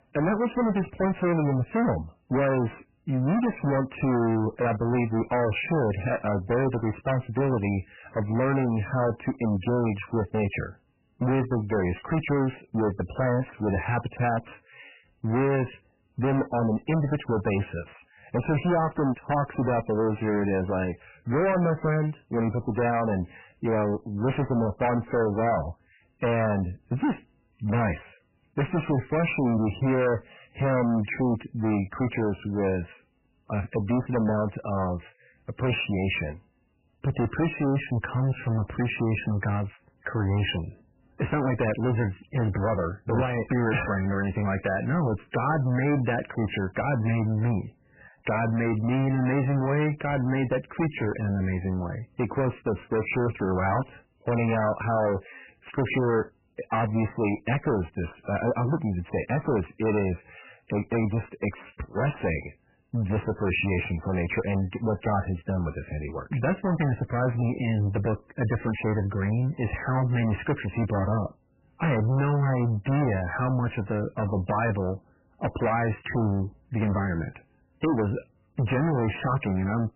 and that was one of his points early in the film was we just want to and i believe we all should ha- bear the responsibility of learning how to engage with nature with the various creatures with the plants with the habitats with them on an individual basis and so he often talks about the lizard as like go on my friend when he puts it down and you know wishes him a fond farewell and this is nice it's just refreshing to hear him treat the creatures with a, a decent amount of appreciation. But the appreciation comes from appreciation of God's creation. It's not like that lizard's his brother or right. spirit friend or anything like that. No, it's God made that creature. God made me. God made me in an amazing way. God made that creature in an amazing way. He quotes the scripture throughout, pointing out how scripture. Obviously, echoes this. I, I wouldn't even say echoes. It is a, a just expressing this appreciation for nature and what God has done with His handiwork. That's one thing that surprised me in the book A Different Shade of Green is how many scriptures he brought up. I had no idea how much of the of the Bible applies to the environment. It was generally shocking, and I'm